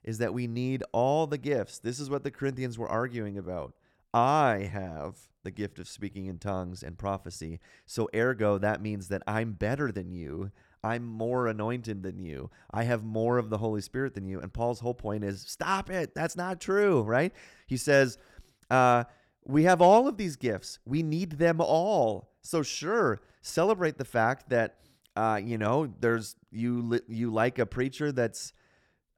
is that we need all the gifts this is what the corinthians were arguing about i have the gift of speaking in tongues and prophecy so ergo that means that i'm better than you i'm more anointed than you i have more of the holy spirit than you and paul's whole point is stop it that's not true right he says uh we have all of these gifts. We need them all. So sure. Celebrate the fact that, uh, you know, there's you, li- you like a preacher that's,